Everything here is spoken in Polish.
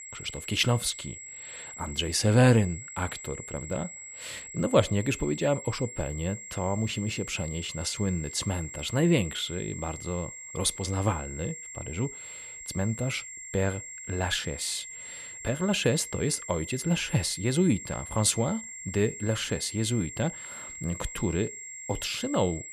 Krzysztof Kieślowski, Andrzej Seweryn, aktor, prawda? No właśnie, jak już powiedziałem o Chopinie, to musimy się przenieść na słynny cmentarz, największy i bardzo rozpoznawalny w Paryżu, cmentarz Père Lachaise. Père Lachaise to jest ojciec Lachaise, jezuita, François de Lachaise, jezuita, który otrzymał